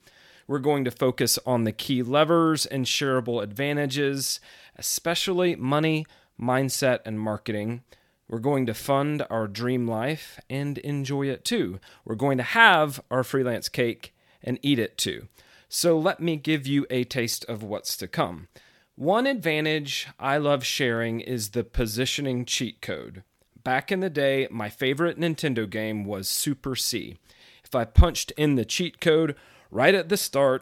We're going to focus on the key levers and shareable advantages, especially money, mindset, and marketing. We're going to fund our dream life and enjoy it too. We're going to have our freelance cake and eat it too. So let me give you a taste of what's to come. One advantage I love sharing is the positioning cheat code. Back in the day, my favorite Nintendo game was Super C. If I punched in the cheat code right at the